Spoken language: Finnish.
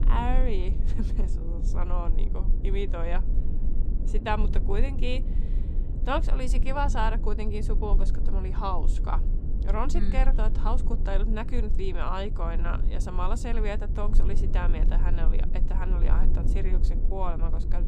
Ari, hän niin sitä, mutta kuitenkin, Tonks olisi kiva saada kuitenkin sukuun, koska tämä oli hauska. Ronsit hmm. kertoo, että hauskuutta ei ollut näkynyt viime aikoina ja samalla selviää, että Tonks oli sitä mieltä, että hän oli, että hän oli aiheuttanut Sirjuksen kuolemaa, koska hän oli